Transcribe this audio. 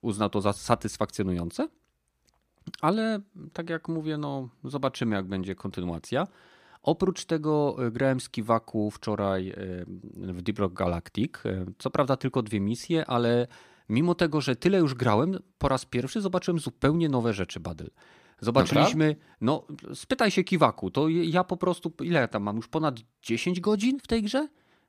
uznał to za satysfakcjonujące. Ale, tak jak mówię, no, zobaczymy, jak będzie kontynuacja. Oprócz tego grałem z Kiwaku wczoraj w Deep Rock Galactic. Co prawda tylko dwie misje, ale mimo tego, że tyle już grałem po raz pierwszy zobaczyłem zupełnie nowe rzeczy Battle. Zobaczyliśmy Dobra. no spytaj się Kiwaku, to ja po prostu ile tam mam już ponad 10 godzin w tej grze,